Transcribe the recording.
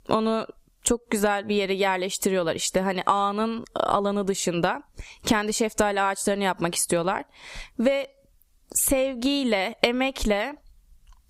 Onu çok güzel bir yere yerleştiriyorlar işte hani ağanın alanı dışında. Kendi şeftali ağaçlarını yapmak istiyorlar. Ve sevgiyle, emekle